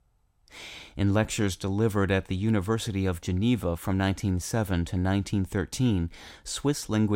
In lectures delivered at the University of Geneva from nineteen seven to nineteen thirteen, Swiss